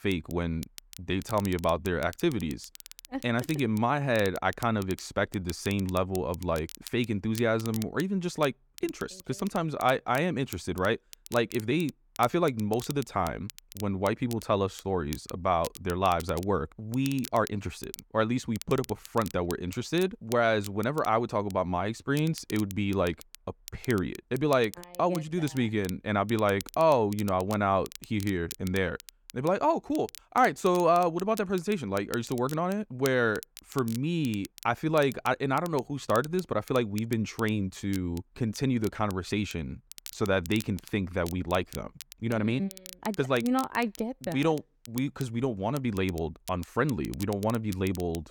fake when they tell me about their activities, and I think in my head I kind of expected the same level of like fake enthusiasm or even just like interest, because sometimes I I am interested, right? Like if they, I feel like most of the time. When white people tell us stories about their lives at work, we are interested, or at least we put up a front that we're interested. Whereas whenever I would talk about my experience, it would be like a period. It'd be like, I oh, what'd that. you do this weekend? And I'd be like, oh, you know, I went out here, here, and there. And they'd be like, oh, cool. All right. So uh, what about that presentation? Like, are you still working on it? Where for me, I feel like, I, and I don't know who started this, but I feel like we've been trained to continue the conversation so that they can think that we like them. You know mm-hmm. what I mean? cuz like you know I get that. We don't we cause we don't want to be labeled unfriendly. We don't want to be labeled